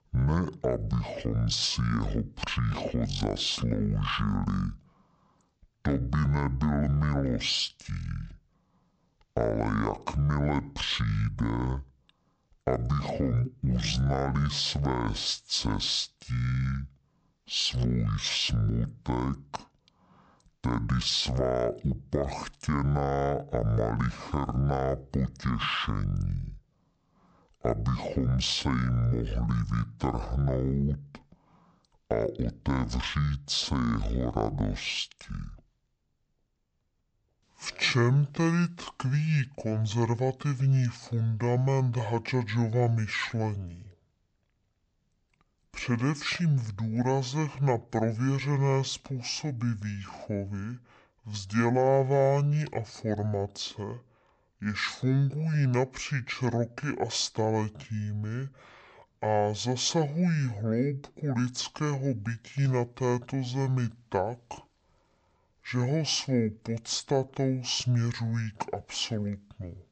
Ne, abychom si jeho příchod zasloužili, to by nebyl milostí, ale jakmile přijde, abychom uznali své cestí, svůj smutek, tedy svá upachtěná a malicherná potěšení, abychom se jim mohli vytrhnout a otevřít se jeho radosti. V čem tedy tkví konzervativní fundament Hačadžova myšlení? Především v důrazech na prověřené způsoby výchovy, vzdělávání a formace, jež fungují napříč roky a staletími a zasahují hloubku lidského bytí na této zemi tak, že ho svou podstatou směřují k absolutnu.